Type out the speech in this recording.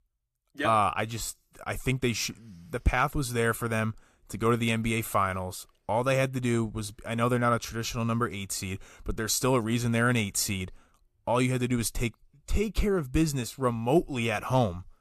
Yeah. Uh, I just I think they sh- the path was there for them to go to the NBA Finals. All they had to do was I know they're not a traditional number eight seed, but there's still a reason they're an eight seed. All you had to do was take take care of business remotely at home,